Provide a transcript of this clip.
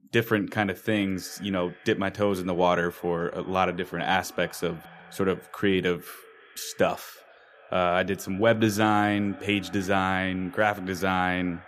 different kind of things you know dip my toes in the water for a lot of different aspects of sort of creative stuff uh, i did some web design page design graphic design